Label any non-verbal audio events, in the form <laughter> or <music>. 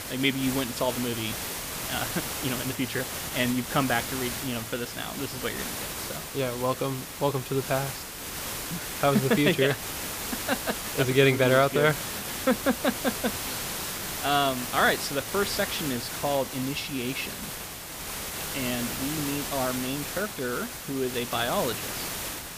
like maybe you went and saw the movie uh, <laughs> you know in the future and you've come back to read you know for this now this is what you're going to get so yeah welcome welcome to the past How's the future? <laughs> yeah. Is it getting <laughs> better out good. there? <laughs> um, all right. So, the first section is called Initiation. And we meet our main character, who is a biologist,